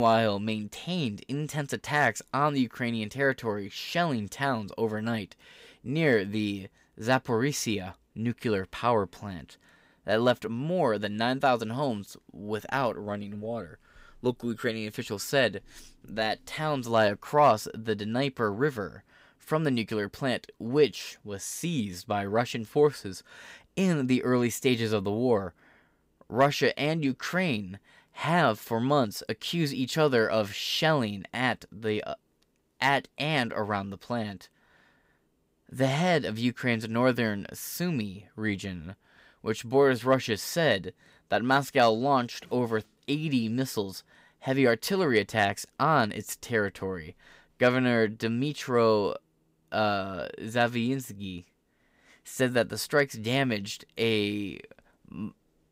maintained intense attacks on the Ukrainian territory, shelling towns overnight near the Zaporizhia nuclear power plant that left more than 9000 homes without running water local ukrainian officials said that towns lie across the dnieper river from the nuclear plant which was seized by russian forces in the early stages of the war russia and ukraine have for months accused each other of shelling at the uh, at and around the plant the head of ukraine's northern sumy region which borders Russia, said that Moscow launched over 80 missiles, heavy artillery attacks on its territory. Governor Dmitro uh, Zavinsky said that the strikes damaged a